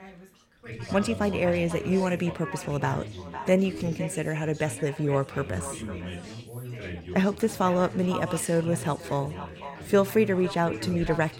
Once you find areas that you want to be purposeful about, then you can consider how to best live your purpose. I hope this follow up mini episode was helpful. Feel free to reach out to me